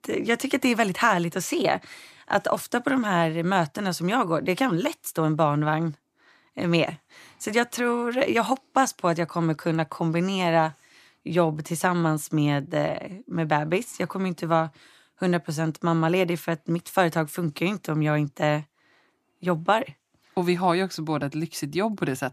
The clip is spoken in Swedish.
jag tycker att Det är väldigt härligt att se. att ofta På de här mötena som jag går det kan lätt stå en barnvagn med. Så Jag, tror, jag hoppas på att jag kommer kunna kombinera jobb tillsammans med, med babys. Jag kommer inte att vara 100% mammaledig, för att mitt företag funkar inte om jag inte jobbar. Och vi har ju också både ett lyxigt jobb på det